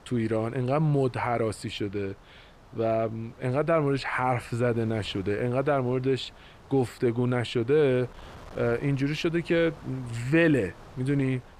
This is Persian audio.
تو ایران انقدر مد حراسی شده و انقدر در موردش حرف زده نشده انقدر در موردش گفتگو نشده اینجوری شده که وله میدونی